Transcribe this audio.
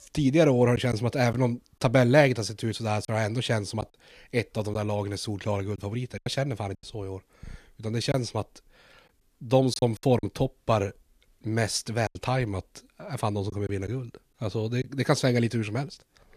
tidigare år har det känts som att även om tabelläget har sett ut sådär så har det ändå känts som att ett av de där lagen är solklara och guldfavoriter. Jag känner fan inte så i år. Utan det känns som att de som formtoppar mest vältajmat Är fan de som kommer vinna guld Alltså det, det kan svänga lite hur som helst